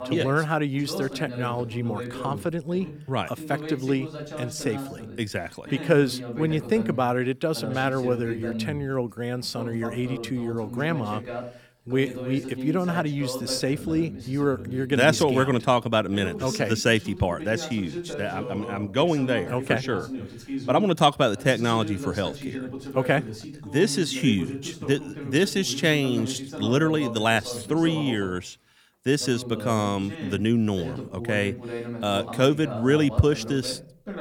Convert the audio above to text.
to yes. learn how to use their technology more confidently right. effectively and safely exactly because when you think about it it doesn't matter whether your 10 year old grandson or your 82 year old grandma we, we if you don't know how to use this safely, you are you're gonna. That's be what we're going to talk about in a minute. The, okay, the safety part. That's huge. That I'm, I'm going there okay. for sure. But I'm going to talk about the technology for healthcare. Okay, this is huge. this has changed literally the last three years. This has become the new norm. Okay, uh, COVID really pushed this